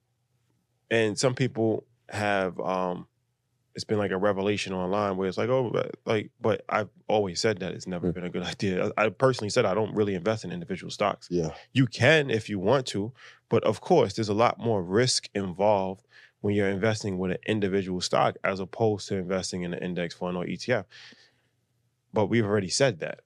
and some people have um, it's been like a revelation online where it's like, oh, like, but I've always said that it's never mm. been a good idea. I, I personally said I don't really invest in individual stocks. Yeah, you can if you want to, but of course, there's a lot more risk involved. When you're investing with an individual stock as opposed to investing in an index fund or ETF. But we've already said that.